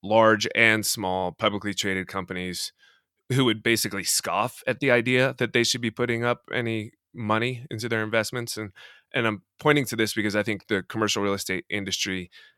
large and small publicly traded companies who would basically scoff at the idea that they should be putting up any money into their investments and and I'm pointing to this because I think the commercial real estate industry